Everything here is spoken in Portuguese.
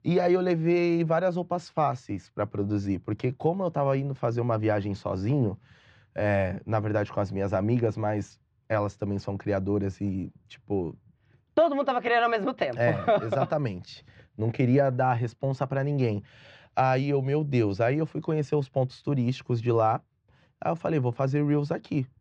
E aí eu levei várias roupas fáceis para produzir. Porque como eu tava indo fazer uma viagem sozinho, é, na verdade, com as minhas amigas, mas elas também são criadoras e, tipo, todo mundo tava criando ao mesmo tempo. É, exatamente. Não queria dar a responsa para ninguém. Aí eu, meu Deus, aí eu fui conhecer os pontos turísticos de lá. Aí eu falei, vou fazer Reels aqui.